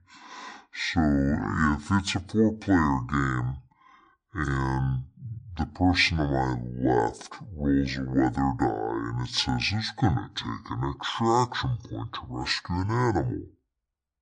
so right. if it's a four-player game and the person on my left rolls a weather die and it says it's going to take an extra action point to rescue an animal